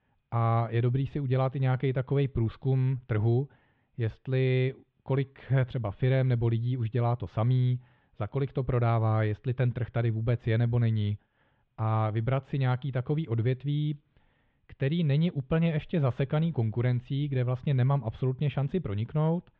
a je dobrý si udělat i nějaký takový průzkum trhu, jestli kolik třeba firem nebo lidí už dělá to samý, za kolik to prodává, jestli ten trh tady vůbec je nebo není a vybrat si nějaký takový odvětví, který není úplně ještě zasekaný konkurencí, kde vlastně nemám absolutně šanci proniknout,